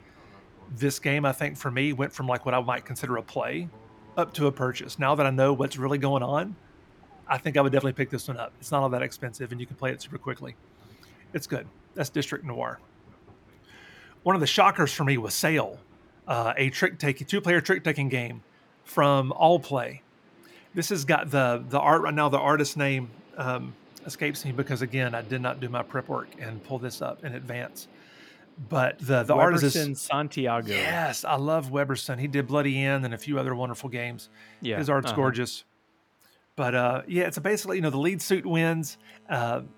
this game i think for me went from like what i might consider a play up to a purchase now that i know what's really going on i think i would definitely pick this one up it's not all that expensive and you can play it super quickly it's good that's district noir one of the shockers for me was sale uh, a trick taking two player trick taking game from all play this has got the the art right now. The artist name um, escapes me because again, I did not do my prep work and pull this up in advance. But the the Weberson artist is Santiago. Yes, I love Webberson. He did Bloody Inn and a few other wonderful games. Yeah, his art's uh-huh. gorgeous. But uh, yeah, it's a basically you know the lead suit wins,